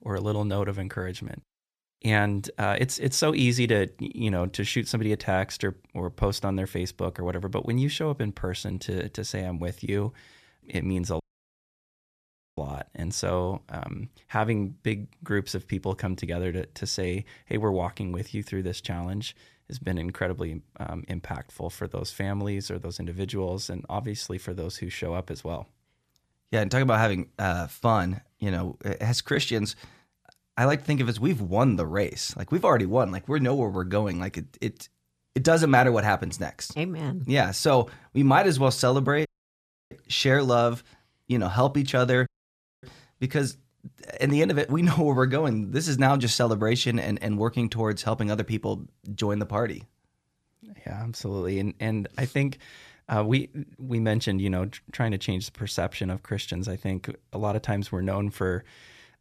or a little note of encouragement. And uh, it's it's so easy to you know to shoot somebody a text or, or post on their Facebook or whatever. But when you show up in person to, to say I'm with you, it means a lot. And so um, having big groups of people come together to, to say Hey, we're walking with you through this challenge." Has been incredibly um, impactful for those families or those individuals, and obviously for those who show up as well. Yeah, and talking about having uh, fun, you know, as Christians, I like to think of it as we've won the race. Like we've already won, like we know where we're going. Like it, it, it doesn't matter what happens next. Amen. Yeah, so we might as well celebrate, share love, you know, help each other, because in the end of it, we know where we're going. This is now just celebration and, and working towards helping other people join the party yeah absolutely. and and I think uh, we we mentioned you know, trying to change the perception of Christians. I think a lot of times we're known for